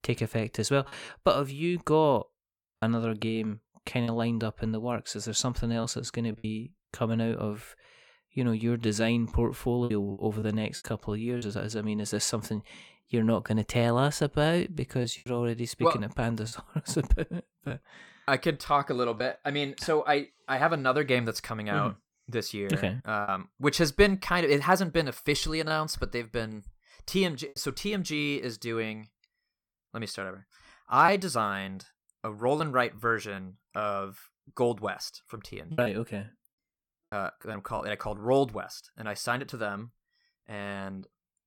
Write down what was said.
take effect as well. But have you got another game kind of lined up in the works? Is there something else that's going to be coming out of? You know, your design portfolio over the next couple of years. Is that, I mean, is this something you're not gonna tell us about because you're already speaking well, to Pandasaurus about it, but I could talk a little bit. I mean, so I I have another game that's coming out mm-hmm. this year. Okay. Um which has been kind of it hasn't been officially announced, but they've been TMG so TMG is doing let me start over. I designed a roll and write version of Gold West from TMG. Right, okay. That uh, I called Rolled West. And I signed it to them. And